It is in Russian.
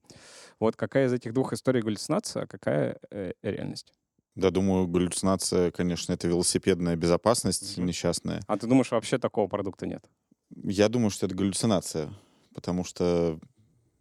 Вот какая из этих двух историй галлюцинация, а какая реальность. Да, думаю, галлюцинация, конечно, это велосипедная безопасность несчастная. А ты думаешь вообще такого продукта нет? Я думаю, что это галлюцинация, потому что